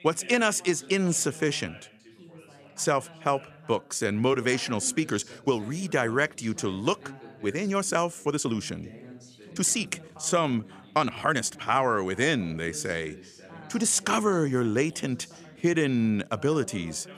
What's in us is insufficient. Self help. Books and motivational speakers will redirect you to look within yourself for the solution. To seek some unharnessed power within, they say. To discover your latent hidden abilities.